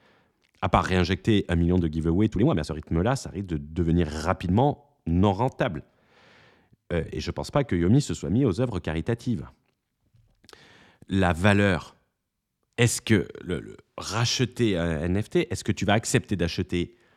À part réinjecter un million de giveaways tous les mois, mais à ce rythme-là, ça risque de devenir rapidement non rentable. Et je ne pense pas que Yomi se soit mis aux œuvres caritatives. La valeur, est-ce que le, le racheter un NFT, est-ce que tu vas accepter d'acheter